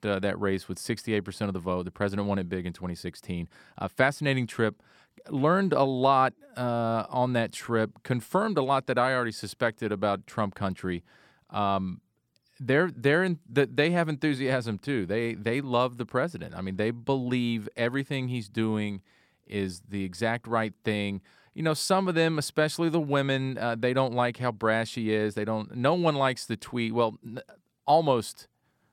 uh, that race with 68% of the vote. The president won it big in 2016. A fascinating trip learned a lot uh, on that trip confirmed a lot that i already suspected about trump country um, they're, they're in th- they have enthusiasm too they, they love the president i mean they believe everything he's doing is the exact right thing you know some of them especially the women uh, they don't like how brash he is they don't no one likes the tweet well n- almost uh,